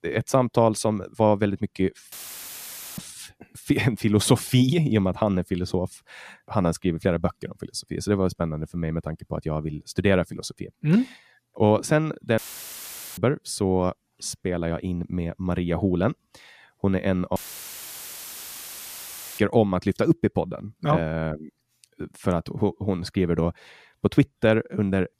Det är ett samtal som var väldigt mycket filosof, f- filosofi i och med att han är filosof. Han har skrivit flera böcker om filosofi, så det var spännande för mig med tanke på att jag vill studera filosofi. Mm. Och sen den oktober så spelar jag in med Maria Holen. Hon är en av tycker om att lyfta upp i podden, ja. eh, för att ho- hon skriver då på Twitter under